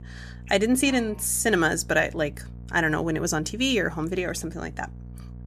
I didn't see it in cinemas, but I like, I don't know, when it was on TV or home video or something like that.